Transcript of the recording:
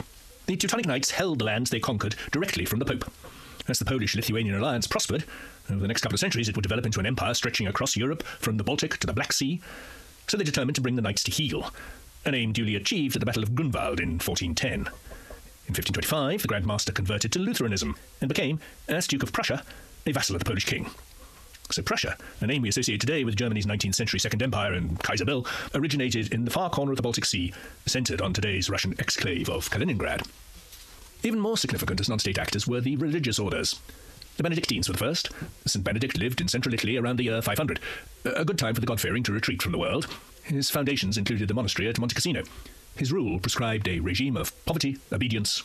The Teutonic Knights held the lands they conquered directly from the Pope. As the Polish Lithuanian alliance prospered, over the next couple of centuries it would develop into an empire stretching across Europe from the Baltic to the Black Sea. So they determined to bring the Knights to heel. An aim duly achieved at the Battle of Grunwald in 1410. In 1525, the Grand Master converted to Lutheranism and became, as Duke of Prussia, a vassal of the Polish King. So Prussia, a name we associate today with Germany's nineteenth century Second Empire and Kaiser Bill, originated in the far corner of the Baltic Sea, centred on today's Russian exclave of Kaliningrad. Even more significant as non state actors were the religious orders. The Benedictines were the first. St. Benedict lived in central Italy around the year 500, a good time for the God fearing to retreat from the world. His foundations included the monastery at Monte Cassino. His rule prescribed a regime of poverty, obedience,